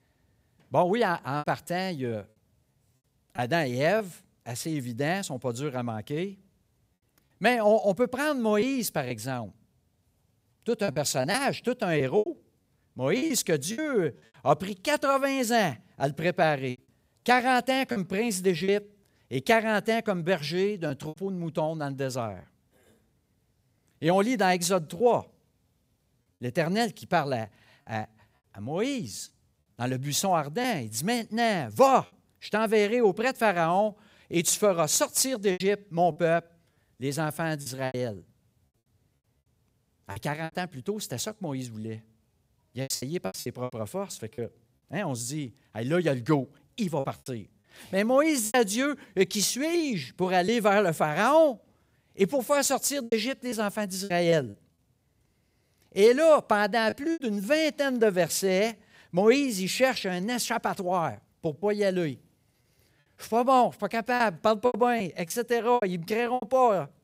Bon, oui, en partant, il y a Adam et Ève assez évidents, sont pas durs à manquer. Mais on, on peut prendre Moïse par exemple, tout un personnage, tout un héros. Moïse que Dieu a pris 80 ans à le préparer, 40 ans comme prince d'Égypte et 40 ans comme berger d'un troupeau de moutons dans le désert. Et on lit dans Exode 3, l'Éternel qui parle à, à, à Moïse dans le buisson ardent, il dit "Maintenant, va, je t'enverrai auprès de Pharaon." « Et tu feras sortir d'Égypte, mon peuple, les enfants d'Israël. » À 40 ans plus tôt, c'était ça que Moïse voulait. Il a essayé par ses propres forces. Fait que, hein, on se dit, hey, là, il y a le go, il va partir. Mais Moïse dit à Dieu, « Qui suis-je pour aller vers le Pharaon et pour faire sortir d'Égypte les enfants d'Israël? » Et là, pendant plus d'une vingtaine de versets, Moïse il cherche un échappatoire pour ne pas y aller. Je ne suis pas bon, je ne suis pas capable, je ne parle pas bien, etc. Ils ne me créeront pas. Là.